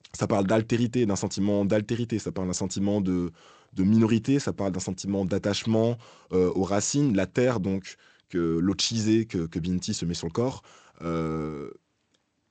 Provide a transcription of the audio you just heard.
Ça parle d'altérité, d'un sentiment d'altérité. Ça parle d'un sentiment de, de minorité. Ça parle d'un sentiment d'attachement euh, aux racines, la terre donc que l'autchisé que, que Binti se met sur le corps